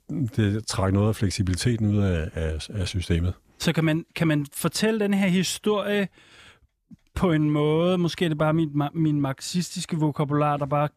det træk noget af fleksibiliteten ud af, af, af systemet. Så kan man kan man fortælle den her historie på en måde, måske det er det bare min, min marxistiske vokabular, der bare